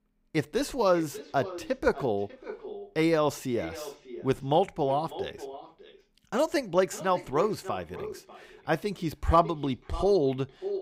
If this was a typical ALCS with multiple off days, I don't think Blake Snell throws five innings. I think he's probably pulled